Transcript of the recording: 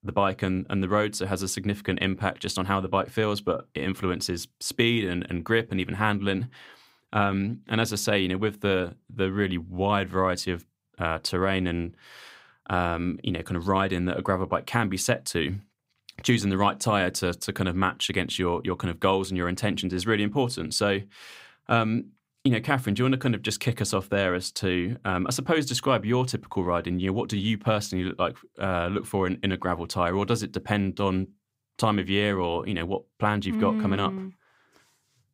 the bike and, and the road, so it has a significant impact just on how the bike feels. But it influences speed and, and grip, and even handling. Um, and as I say, you know, with the, the really wide variety of uh, terrain and um, you know, kind of riding that a gravel bike can be set to, choosing the right tire to, to kind of match against your your kind of goals and your intentions is really important. So. Um, you know, Catherine, do you want to kind of just kick us off there as to, um, I suppose, describe your typical riding year? What do you personally look like uh, look for in, in a gravel tyre, or does it depend on time of year, or you know, what plans you've got mm. coming up?